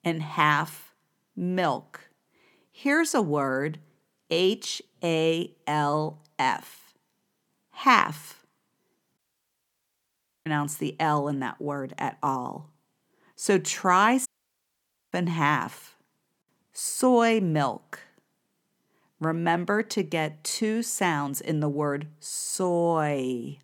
and half milk. Here's a word H A L F. Half. pronounce the L in that word at all. So try and half. Soy milk. Remember to get two sounds in the word soy.